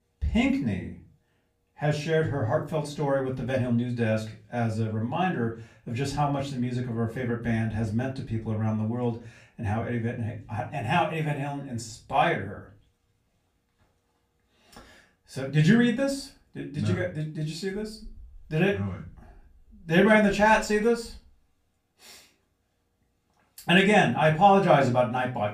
pinkney has shared her heartfelt story with the van halen news desk as a reminder of just how much the music of our favorite band has meant to people around the world and how eddie van halen, and how eddie van halen inspired her. so did you read this? did, did, no. you, go, did, did you see this? Did, it, did anybody in the chat see this and again i apologize about nightbot